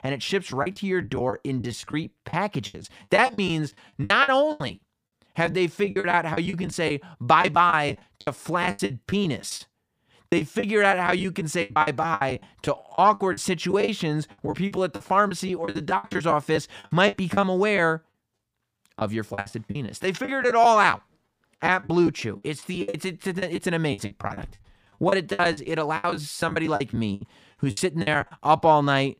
and it ships right to your door in discreet packages. That means not only have they figured out how you can say bye-bye to flaccid penis. They figured out how you can say bye-bye to awkward situations where people at the pharmacy or the doctor's office might become aware of your flaccid penis. They figured it all out at Blue Chew. It's the it's it's, it's an amazing product. What it does, it allows somebody like me, who's sitting there up all night